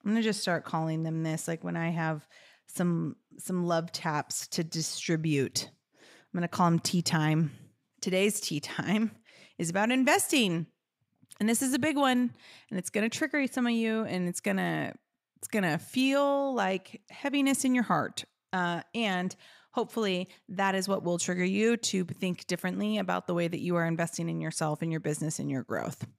going to just start calling them this like when I have some some love taps to distribute. I'm going to call them tea time. Today's tea time is about investing. And this is a big one and it's going to trigger some of you and it's going to it's going to feel like heaviness in your heart. Uh, and hopefully, that is what will trigger you to think differently about the way that you are investing in yourself and your business and your growth.